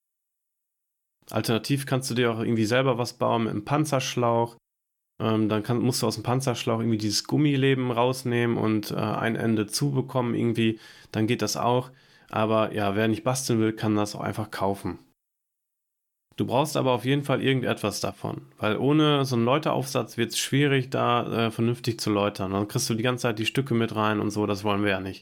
Alternativ kannst du dir auch irgendwie selber was bauen im Panzerschlauch. Ähm, dann kann, musst du aus dem Panzerschlauch irgendwie dieses Gummileben rausnehmen und äh, ein Ende zubekommen irgendwie. Dann geht das auch. Aber ja, wer nicht basteln will, kann das auch einfach kaufen. Du brauchst aber auf jeden Fall irgendetwas davon, weil ohne so einen Läuteraufsatz wird es schwierig, da äh, vernünftig zu läutern. Dann kriegst du die ganze Zeit die Stücke mit rein und so, das wollen wir ja